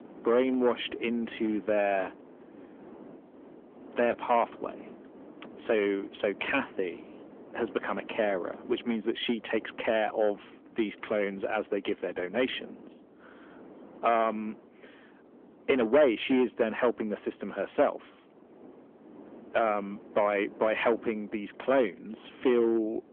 brainwashed into their their pathway so so kathy has become a carer which means that she takes care of these clones as they give their donations yeah. um in a way she is then helping the system herself um by by helping these clones feel